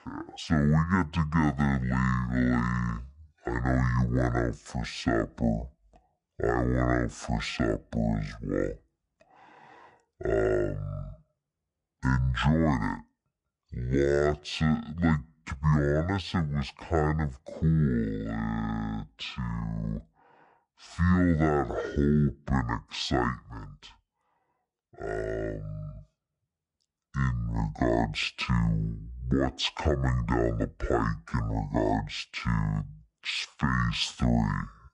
So we get together legally. I know you went out for supper. I went out for supper as well. Um enjoyed it. Lots of like to be honest it was kind of cool uh, to feel that hope and excitement um in regards to what's coming down the pike in regards to phase 3